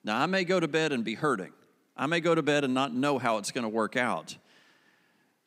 now I may go to bed and be hurting I may go to bed and not know how it's going to work out